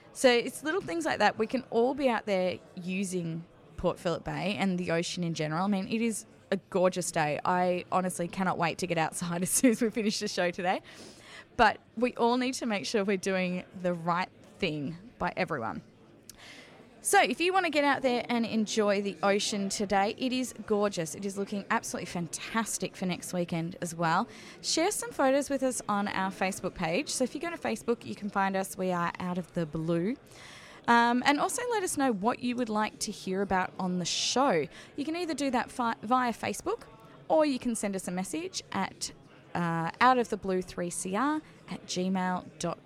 So it's little things like that. We can all be out there using Port Phillip Bay and the ocean in general. I mean, it is a gorgeous day i honestly cannot wait to get outside as soon as we finish the show today but we all need to make sure we're doing the right thing by everyone so if you want to get out there and enjoy the ocean today it is gorgeous it is looking absolutely fantastic for next weekend as well share some photos with us on our facebook page so if you go to facebook you can find us we are out of the blue um, and also, let us know what you would like to hear about on the show. You can either do that via Facebook or you can send us a message at uh, outoftheblue3cr at